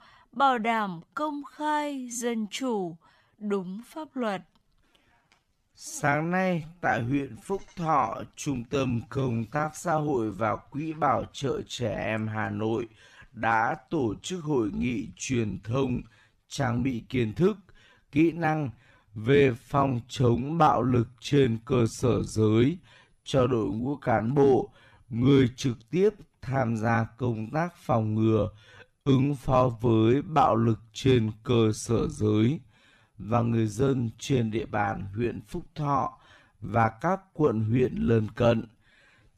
bảo đảm công khai, dân chủ, đúng pháp luật. Sáng nay tại huyện Phúc Thọ, Trung tâm Công tác xã hội và Quỹ bảo trợ trẻ em Hà Nội đã tổ chức hội nghị truyền thông, trang bị kiến thức, kỹ năng về phòng chống bạo lực trên cơ sở giới cho đội ngũ cán bộ người trực tiếp tham gia công tác phòng ngừa, ứng phó với bạo lực trên cơ sở giới và người dân trên địa bàn huyện Phúc Thọ và các quận huyện lân cận